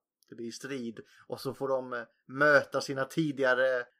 Det blir strid. Och så får de möta sina tidigare